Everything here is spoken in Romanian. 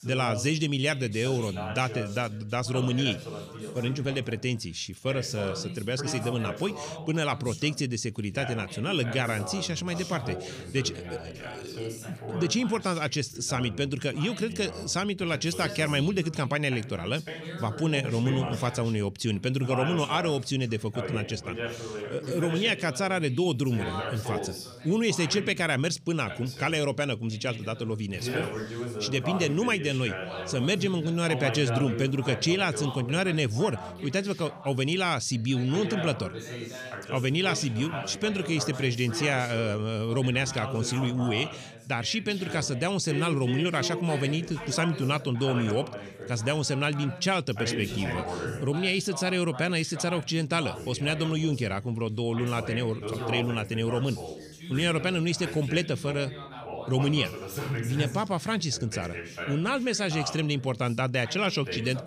de la zeci de miliarde de euro date, da, da-s României fără niciun fel de pretenții și fără să, să trebuiască să-i dăm înapoi, până la protecție de securitate națională, garanții și așa mai departe. Deci, de ce e important acest summit? Pentru că eu cred că summitul acesta, chiar mai mult decât campania electorală, va pune românul în fața unei opțiuni. Pentru că românul are o opțiune de făcut în acest an. România ca țară are două drumuri în față. Unul este cel pe care a mers până acum, calea europeană, cum zicea dată Lovinescu, și depinde numai de noi să mergem în continuare pe acest drum, pentru că ceilalți în continuare ne vor. Uitați-vă că au venit la Sibiu, nu întâmplător. Au venit la Sibiu și pentru că este președinția românească a Consiliului UE, dar și pentru ca să dea un semnal românilor, așa cum au venit cu summit NATO în 2008, ca să dea un semnal din cealaltă perspectivă. Uh-huh. România este țara europeană, este țara occidentală. O spunea domnul Juncker acum vreo două luni la TNU sau trei luni la TNU român. Uniunea Europeană nu este completă fără România. Vine Papa Francis în țară. Un alt mesaj extrem de important, dar de același Occident,